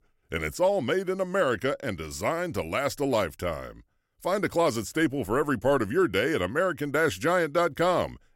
And it's all made in America and designed to last a lifetime. Find a closet staple for every part of your day at American Giant.com